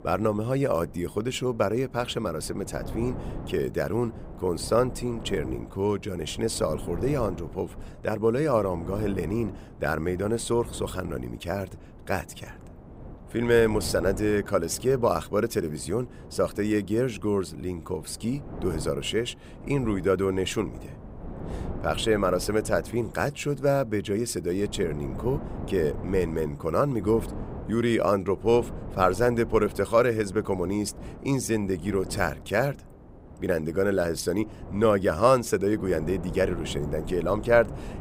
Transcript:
برنامه های عادی خودشو برای پخش مراسم تطوین که در اون کنستانتین چرنینکو جانشین سالخورده آندروپوف در بالای آرامگاه لنین در میدان سرخ سخنرانی می قطع کرد. قد کرد. فیلم مستند کالسکه با اخبار تلویزیون ساخته ی لینکووسکی لینکوفسکی 2006 این رویداد رو نشون میده. پخش مراسم تدفین قطع شد و به جای صدای چرنینکو که من, من کنان میگفت یوری آندروپوف فرزند پر افتخار حزب کمونیست این زندگی رو ترک کرد. بینندگان لهستانی ناگهان صدای گوینده دیگری رو شنیدن که اعلام کرد